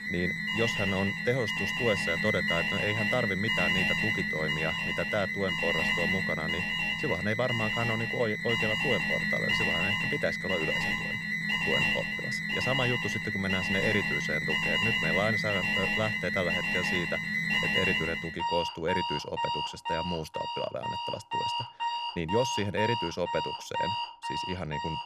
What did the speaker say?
niin jos hän on tehostustuessa ja todetaan, että ei hän tarvitse mitään niitä tukitoimia, mitä tämä tuen porras tuo mukana, niin silloin hän ei varmaankaan ole oikealla tuen portaalla. Eli silloin hän ehkä pitäisikö olla yleisen tuen. Tuen oppilas. Ja sama juttu sitten, kun mennään sinne erityiseen tukeen. Nyt meillä aina lähtee tällä hetkellä siitä, että erityinen tuki koostuu erityisopetuksesta ja muusta oppilaalle annettavasta tuesta. Niin jos siihen erityisopetukseen, siis ihan niin kuin